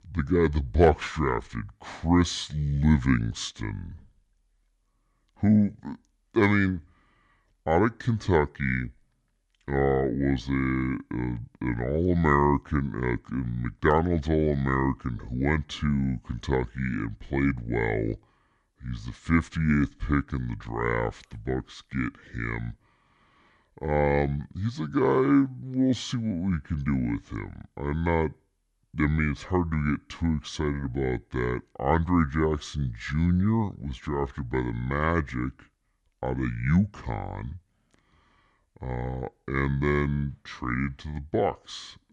the guy the Bucks drafted, Chris Livingston, who, I mean, out of Kentucky, uh, was a, a an All American McDonald's All American who went to Kentucky and played well. He's the 58th pick in the draft. The Bucks get him. Um, he's a guy. We'll see what we can do with him. I'm not. I mean, it's hard to get too excited about that. Andre Jackson Jr. was drafted by the Magic out of Yukon. Uh, and then traded to the Bucks